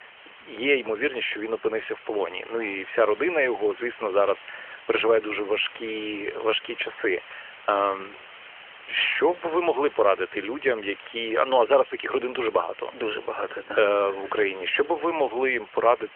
Є ймовірність, що він опинився в полоні. Ну і вся родина його, звісно, зараз переживає дуже важкі важкі часи. Що б ви могли порадити людям, які. ну а зараз таких родин дуже багато Дуже багато, да. в Україні. Що б ви могли їм